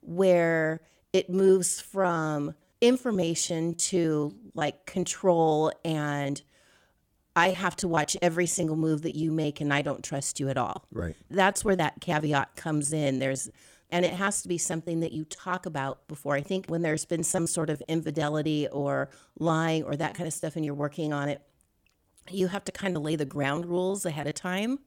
where it moves from information to like control and i have to watch every single move that you make and i don't trust you at all right that's where that caveat comes in there's and it has to be something that you talk about before i think when there's been some sort of infidelity or lying or that kind of stuff and you're working on it you have to kind of lay the ground rules ahead of time